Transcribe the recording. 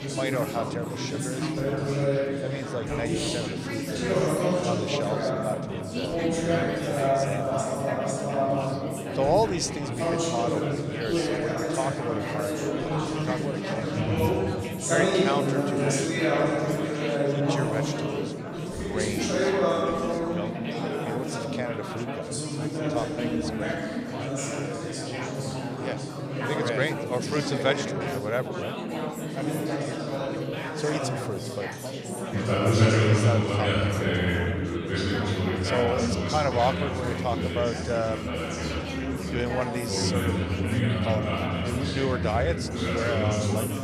point out how terrible sugar is for you. That means like 90% of the foods that are on the shelves will have to get uh, re-examined, you know? So all these things we've been taught over the years. So when we talk about a carnivore diet or we talk about a keto diet, it's like, it's very counter to what we've been taught over the years. Eat your vegetables, your grains, your you know. I mean, what's the Canada Food Guide? It's what's oh, the top yeah. thing? It's grains, isn't it? Yeah, well, I or yeah, I think bread. it's grains or fruits and vegetables or whatever, right? I mean, so eat some fruits, but I wouldn't place that at the top of my pyramid. Right. You know, so it's kind of awkward when we talk about um, doing one of these sort of call them new newer diets, newer uh, like.